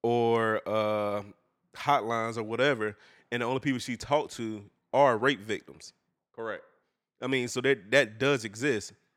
or uh, hotlines or whatever. And the only people she talked to are rape victims. Correct. I mean, so that that does exist.